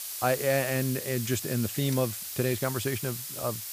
I and, and just in the theme of today's conversation of, of